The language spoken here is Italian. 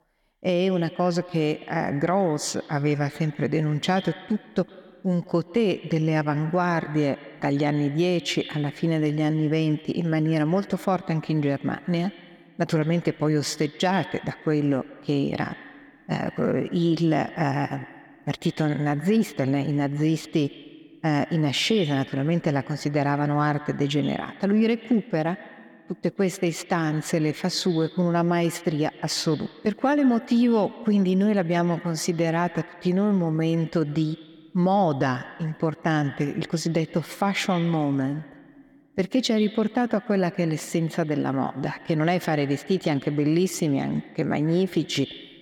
È una cosa che eh, Gross aveva sempre denunciato: tutto un coté delle avanguardie dagli anni 10 alla fine degli anni 20, in maniera molto forte anche in Germania, naturalmente, poi osteggiate da quello che era eh, il eh, partito nazista, né, i nazisti. Uh, in ascesa naturalmente la consideravano arte degenerata. Lui recupera tutte queste istanze, le fa sue con una maestria assoluta. Per quale motivo quindi noi l'abbiamo considerata tutti noi un momento di moda importante, il cosiddetto fashion moment? Perché ci ha riportato a quella che è l'essenza della moda, che non è fare vestiti anche bellissimi, anche magnifici,